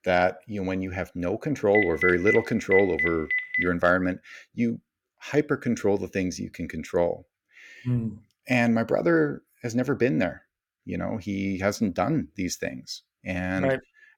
that, you know, when you have no control or very little control over your environment, you hyper control the things you can control. Mm -hmm. And my brother has never been there, you know, he hasn't done these things. And